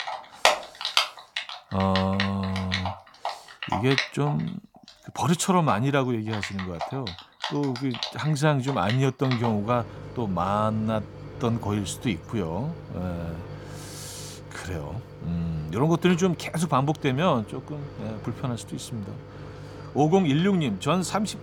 어... 이게 좀... 그 버릇처럼 아니라고 얘기하시는 것 같아요. 또, 그, 항상 좀 아니었던 경우가 또 많았던 거일 수도 있고요. 예. 그래요. 음, 이런 것들이 좀 계속 반복되면 조금 에, 불편할 수도 있습니다. 5016님, 전